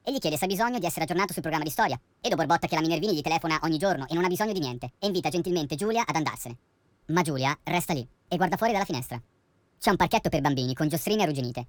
e gli chiede se ha bisogno di essere aggiornato sul programma di storia. Edo borbotta che la Minervini gli telefona ogni giorno e non ha bisogno di niente e invita gentilmente Giulia ad andarsene. Ma Giulia resta lì e guarda fuori dalla finestra. C'è un parchetto per bambini con giostrine arrugginite,